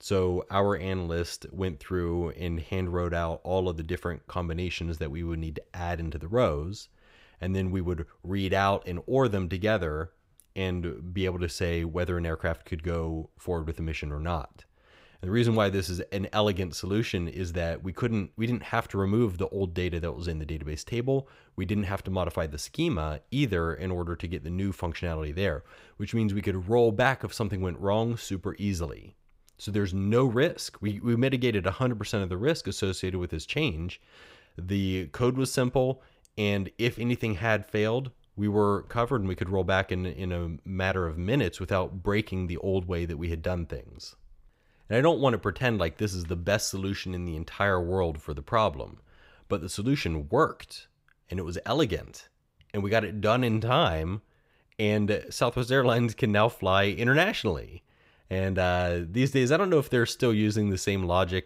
So, our analyst went through and hand wrote out all of the different combinations that we would need to add into the rows. And then we would read out and or them together and be able to say whether an aircraft could go forward with the mission or not the reason why this is an elegant solution is that we couldn't we didn't have to remove the old data that was in the database table we didn't have to modify the schema either in order to get the new functionality there which means we could roll back if something went wrong super easily so there's no risk we, we mitigated 100% of the risk associated with this change the code was simple and if anything had failed we were covered and we could roll back in in a matter of minutes without breaking the old way that we had done things and I don't want to pretend like this is the best solution in the entire world for the problem, but the solution worked and it was elegant and we got it done in time. And Southwest Airlines can now fly internationally. And uh, these days, I don't know if they're still using the same